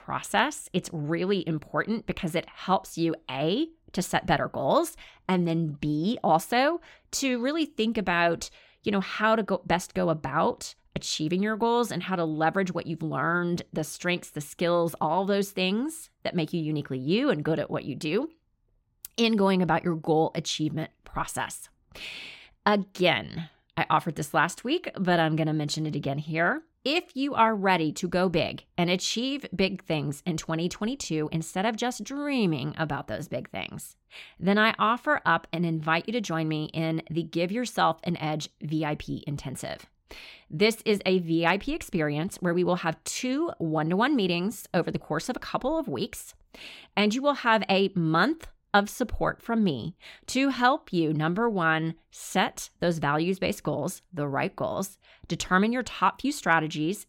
It's really important because it helps you a to set better goals and then b also to really think about, you know, how to go, best go about achieving your goals and how to leverage what you've learned, the strengths, the skills, all those things that make you uniquely you and good at what you do in going about your goal achievement process. Again, I offered this last week, but I'm going to mention it again here. If you are ready to go big and achieve big things in 2022 instead of just dreaming about those big things, then I offer up and invite you to join me in the Give Yourself an Edge VIP Intensive. This is a VIP experience where we will have two one-to-one meetings over the course of a couple of weeks, and you will have a month of support from me to help you, number one, set those values based goals, the right goals, determine your top few strategies